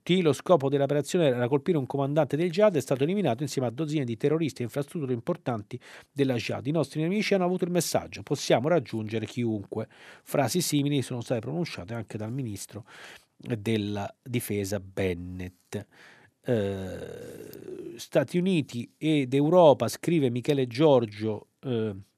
Lo scopo dell'operazione era colpire un comandante del Giad, è stato eliminato insieme a dozzine di terroristi e infrastrutture importanti della Giada. I nostri nemici hanno avuto il messaggio: possiamo raggiungere chiunque. Frasi simili sono state pronunciate anche dal ministro della Difesa Bennett. Stati Uniti ed Europa, scrive Michele Giorgio. Eh.